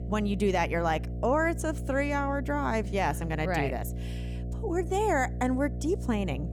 when you do that, you're like, "Or oh, it's a 3-hour drive. Yes, I'm going right. to do this." But we're there and we're deplaning.